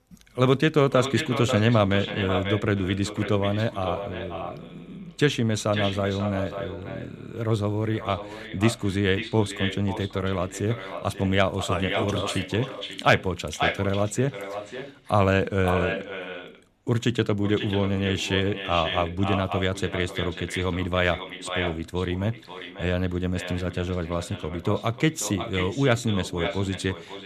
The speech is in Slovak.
Lebo tieto otázky skutočne nemáme e, dopredu vydiskutované a e, tešíme sa na vzájomné e, rozhovory a diskuzie po skončení tejto relácie. Aspoň ja osobne aj určite. Aj počas tejto relácie. Ale e, určite to bude uvoľnenejšie a, a bude na to viacej priestoru, keď si ho my dvaja spolu vytvoríme. E, a nebudeme s tým zaťažovať vlastníkov bytov. A keď si e, ujasníme svoje pozície,